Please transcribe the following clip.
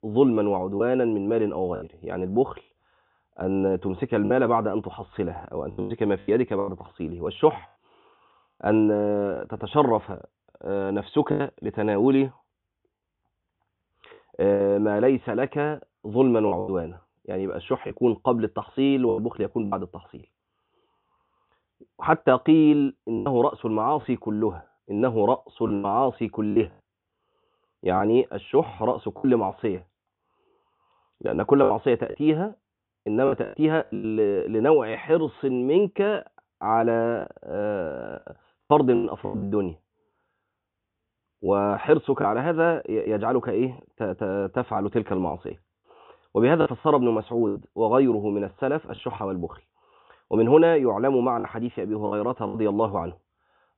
ظلما وعدوانا من مال أو غيره يعني البخل أن تمسك المال بعد أن تحصله أو أن تمسك ما في يدك بعد تحصيله والشح أن تتشرف نفسك لتناول ما ليس لك ظلما وعدوانا يعني يبقى الشح يكون قبل التحصيل والبخل يكون بعد التحصيل حتى قيل انه راس المعاصي كلها انه راس المعاصي كلها يعني الشح راس كل معصيه لان كل معصيه تاتيها انما تاتيها لنوع حرص منك على فرد من افراد الدنيا وحرصك على هذا يجعلك ايه تفعل تلك المعصيه وبهذا فسر ابن مسعود وغيره من السلف الشح والبخل. ومن هنا يعلم معنى حديث ابي هريره رضي الله عنه